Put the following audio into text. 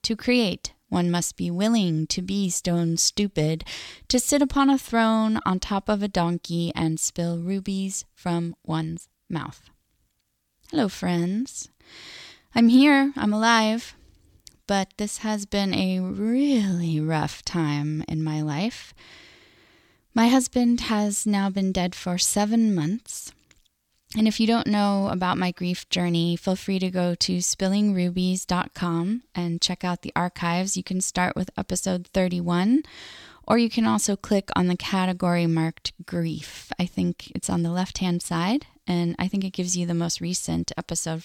to create, one must be willing to be stone stupid to sit upon a throne on top of a donkey and spill rubies from one's mouth. Hello, friends. I'm here. I'm alive. But this has been a really rough time in my life. My husband has now been dead for seven months. And if you don't know about my grief journey, feel free to go to spillingrubies.com and check out the archives. You can start with episode 31, or you can also click on the category marked grief. I think it's on the left hand side. And I think it gives you the most recent episode